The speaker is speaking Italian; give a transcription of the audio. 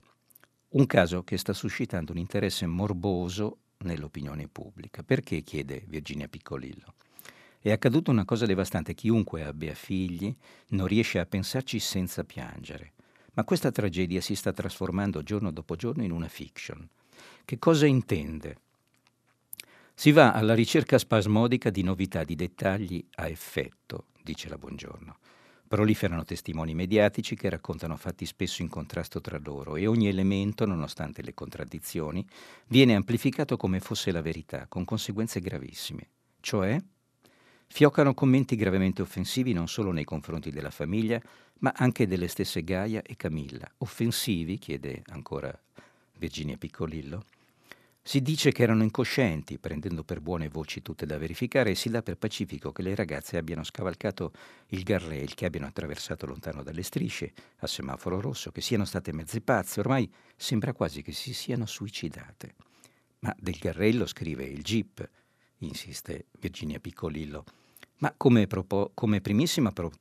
Un caso che sta suscitando un interesse morboso nell'opinione pubblica. Perché, chiede Virginia Piccolillo? È accaduta una cosa devastante, chiunque abbia figli non riesce a pensarci senza piangere. Ma questa tragedia si sta trasformando giorno dopo giorno in una fiction. Che cosa intende? Si va alla ricerca spasmodica di novità, di dettagli a effetto, dice la buongiorno. Proliferano testimoni mediatici che raccontano fatti spesso in contrasto tra loro e ogni elemento, nonostante le contraddizioni, viene amplificato come fosse la verità, con conseguenze gravissime. Cioè... Fiocano commenti gravemente offensivi non solo nei confronti della famiglia, ma anche delle stesse Gaia e Camilla. Offensivi, chiede ancora Virginia Piccolillo. Si dice che erano incoscienti, prendendo per buone voci tutte da verificare, e si dà per pacifico che le ragazze abbiano scavalcato il garrello, che abbiano attraversato lontano dalle strisce, a semaforo rosso, che siano state mezze pazze, ormai sembra quasi che si siano suicidate. Ma del garrello scrive il GIP insiste Virginia Piccolillo. Ma come, propo, come primissima pro,